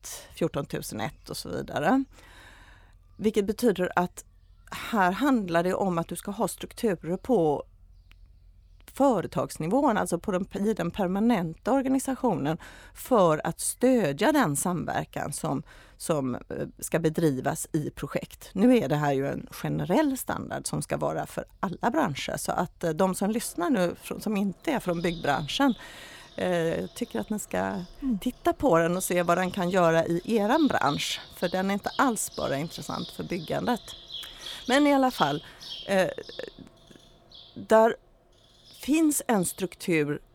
14001 och så vidare. Vilket betyder att här handlar det om att du ska ha strukturer på företagsnivån, alltså på den, i den permanenta organisationen för att stödja den samverkan som, som ska bedrivas i projekt. Nu är det här ju en generell standard som ska vara för alla branscher så att de som lyssnar nu som inte är från byggbranschen eh, tycker att ni ska mm. titta på den och se vad den kan göra i er bransch. För den är inte alls bara intressant för byggandet. Men i alla fall. Eh, där finns en struktur